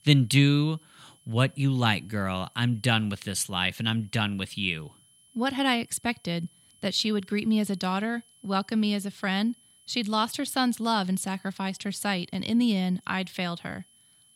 then do what you like, girl. I'm done with this life, and I'm done with you What had I expected that she would greet me as a daughter, welcome me as a friend? She'd lost her son's love and sacrificed her sight, and in the end, I'd failed her.